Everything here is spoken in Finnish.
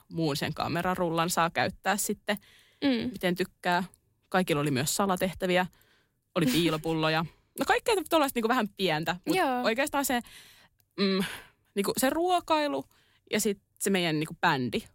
muun sen kameran rullan saa käyttää sitten, mm. miten tykkää. Kaikilla oli myös salatehtäviä, oli piilopulloja, no kaikkea tuollaista niin kuin vähän pientä. Mutta Joo. oikeastaan se, mm, niin kuin se ruokailu ja sitten se meidän niin kuin bändi